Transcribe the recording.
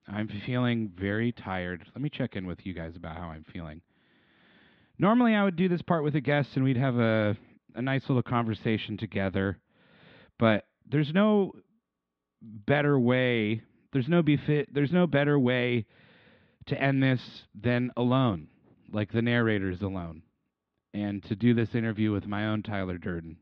I'm feeling very tired. Let me check in with you guys about how I'm feeling. Normally I would do this part with a guest and we'd have a, a nice little conversation together, but there's no better way, there's no befit there's no better way to end this than alone like the narrator is alone. and to do this interview with my own tyler durden.